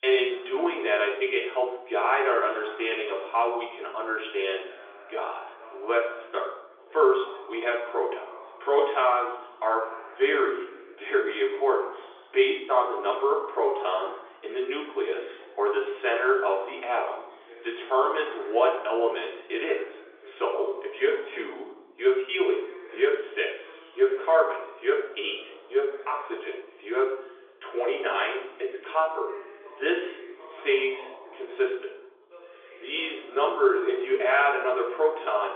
And in doing that, I think it helps guide our understanding of how we can understand God. Let's start. First, we have protons. Protons are very, very important based on the number of protons in the nucleus or the center of the atom determines what element it is. So, if you have two, you have helium. If you have six, you have carbon. If you have eight, you have oxygen. If you have 29, it's copper. This stays consistent. These numbers, if you add another proton,